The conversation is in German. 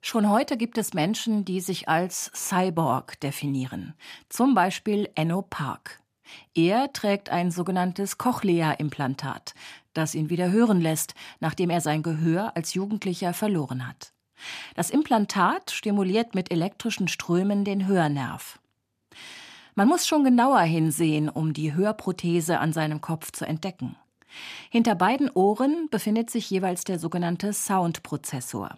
Schon heute gibt es Menschen, die sich als Cyborg definieren. Zum Beispiel Enno Park. Er trägt ein sogenanntes Cochlea-Implantat, das ihn wieder hören lässt, nachdem er sein Gehör als Jugendlicher verloren hat. Das Implantat stimuliert mit elektrischen Strömen den Hörnerv. Man muss schon genauer hinsehen, um die Hörprothese an seinem Kopf zu entdecken. Hinter beiden Ohren befindet sich jeweils der sogenannte Soundprozessor.